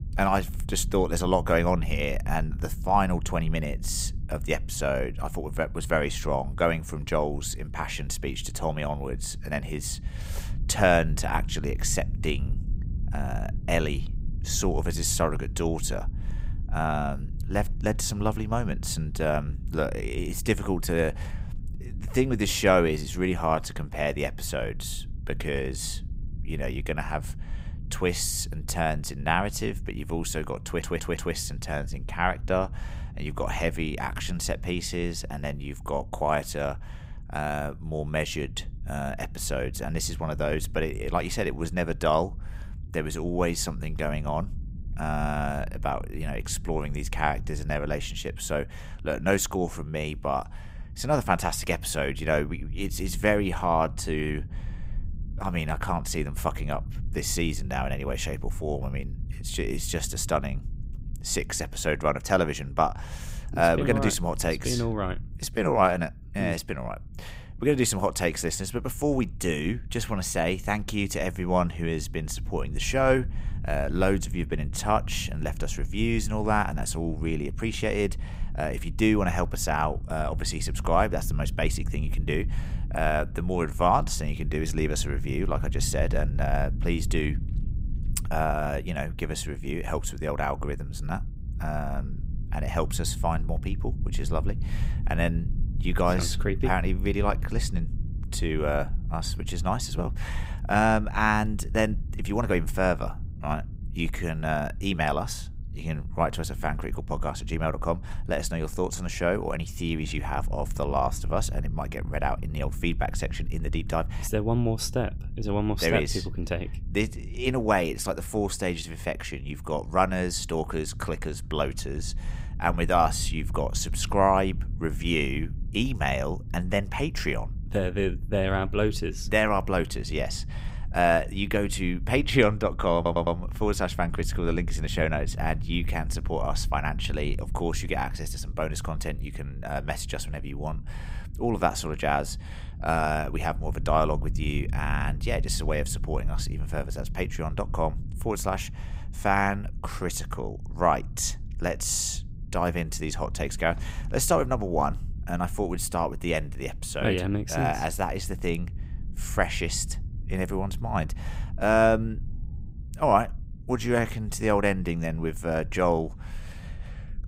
and I have just thought there's a lot going on here. And the final 20 minutes of the episode, I thought was very strong. Going from Joel's impassioned speech to Tommy onwards, and then his turn to actually accepting uh, Ellie sort of as his surrogate daughter, um, left, led to some lovely moments. And um, look, it's difficult to. The thing with this show is it's really hard to compare the episodes because, you know, you're going to have twists and turns in narrative but you've also got twists and turns in character and you've got heavy action set pieces and then you've got quieter uh more measured uh episodes and this is one of those but it, it, like you said it was never dull there was always something going on uh about you know exploring these characters and their relationships so look no score from me but it's another fantastic episode you know we, it's it's very hard to I mean, I can't see them fucking up this season now in any way, shape, or form. I mean, it's just, it's just a stunning six episode run of television, but uh, we're going right. to do some hot takes. It's been all right. It's been all right, isn't it? Mm. Yeah, it's been all right. We're going to do some hot takes, listeners. But before we do, just want to say thank you to everyone who has been supporting the show. Uh, loads of you have been in touch and left us reviews and all that, and that's all really appreciated. Uh, if you do want to help us out, uh, obviously subscribe—that's the most basic thing you can do. Uh, the more advanced thing you can do is leave us a review, like I just said. And uh, please do—you uh, know—give us a review. It helps with the old algorithms and that, um, and it helps us find more people, which is lovely. And then you guys apparently really like listening to uh, us, which is nice as well. Um, and then if you want to go even further. Right, you can uh, email us. You can write to us at podcast at gmail dot com. Let us know your thoughts on the show or any theories you have of The Last of Us, and it might get read out in the old feedback section in the deep dive. Is there one more step? Is there one more there step is. people can take? In a way, it's like the four stages of infection. You've got runners, stalkers, clickers, bloaters, and with us, you've got subscribe, review, email, and then Patreon. There, there, there are bloaters. There are bloaters. Yes. Uh, you go to patreon.com forward slash fancritical. The link is in the show notes and you can support us financially. Of course, you get access to some bonus content. You can uh, message us whenever you want. All of that sort of jazz. Uh, we have more of a dialogue with you. And yeah, just a way of supporting us even further. So That's patreon.com forward slash fancritical. Right. Let's dive into these hot takes. Guys. Let's start with number one. And I thought we'd start with the end of the episode. Oh, yeah, makes sense. Uh, as that is the thing freshest. In Everyone's mind, um, all right. What do you reckon to the old ending then with uh, Joel